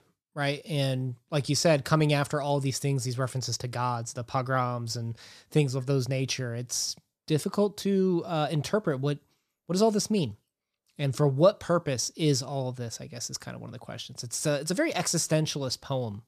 Right. And like you said, coming after all these things, these references to gods, the pogroms and things of those nature, it's difficult to uh, interpret what, what does all this mean, and for what purpose is all of this? I guess is kind of one of the questions. It's a it's a very existentialist poem,